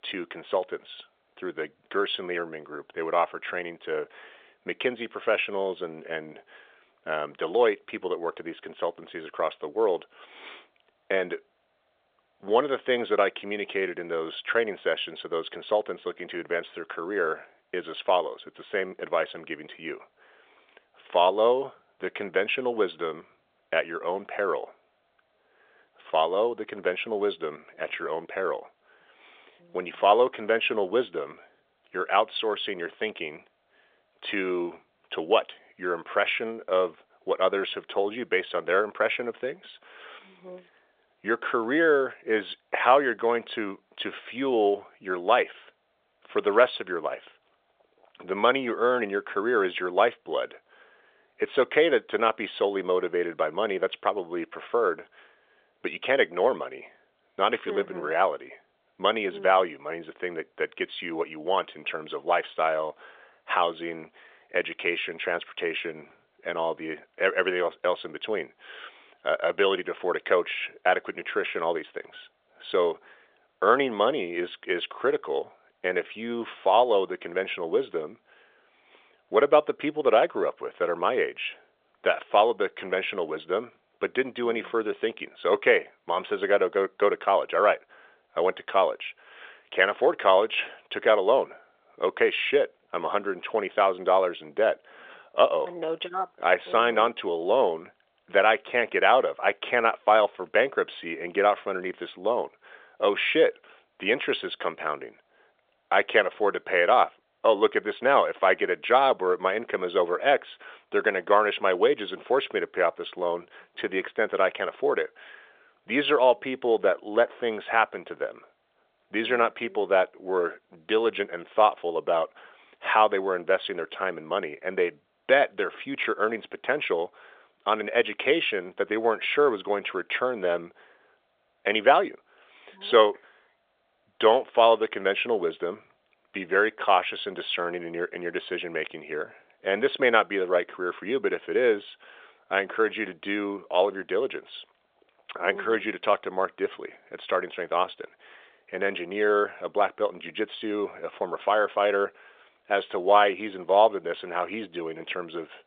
to consultants through the Gerson Lehrman Group. They would offer training to McKinsey professionals and and um, Deloitte people that worked to these consultancies across the world. And. One of the things that I communicated in those training sessions to those consultants looking to advance their career is as follows. It's the same advice I'm giving to you follow the conventional wisdom at your own peril. Follow the conventional wisdom at your own peril. When you follow conventional wisdom, you're outsourcing your thinking to, to what? Your impression of what others have told you based on their impression of things. Mm-hmm. Your career is how you're going to, to fuel your life for the rest of your life. The money you earn in your career is your lifeblood. It's okay to, to not be solely motivated by money. That's probably preferred. But you can't ignore money, not if you live mm-hmm. in reality. Money is mm-hmm. value. Money is the thing that, that gets you what you want in terms of lifestyle, housing, education, transportation, and all the, everything else in between. Uh, ability to afford a coach, adequate nutrition, all these things. So, earning money is is critical. And if you follow the conventional wisdom, what about the people that I grew up with that are my age, that followed the conventional wisdom but didn't do any further thinking? So, okay, mom says I got to go go to college. All right, I went to college. Can't afford college. Took out a loan. Okay, shit. I'm one hundred twenty thousand dollars in debt. Uh oh. No job. I signed on to a loan. That I can't get out of. I cannot file for bankruptcy and get out from underneath this loan. Oh shit, the interest is compounding. I can't afford to pay it off. Oh, look at this now. If I get a job where my income is over X, they're gonna garnish my wages and force me to pay off this loan to the extent that I can't afford it. These are all people that let things happen to them. These are not people that were diligent and thoughtful about how they were investing their time and money and they bet their future earnings potential on an education that they weren't sure was going to return them any value. Mm-hmm. So don't follow the conventional wisdom. Be very cautious and discerning in your in your decision making here. And this may not be the right career for you, but if it is, I encourage you to do all of your diligence. Mm-hmm. I encourage you to talk to Mark Diffley at Starting Strength Austin, an engineer, a black belt in jiu-jitsu, a former firefighter, as to why he's involved in this and how he's doing in terms of